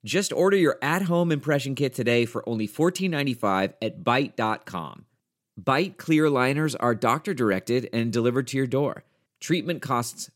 Just order your at home impression kit today for only $14.95 at bite.com. Bite clear liners are doctor directed and delivered to your door. Treatment costs